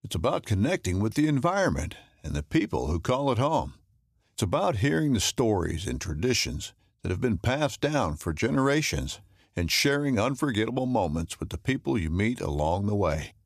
It's about connecting with the environment and the people who call it home. It's about hearing the stories and traditions that have been passed down for generations and sharing unforgettable moments with the people you meet along the way.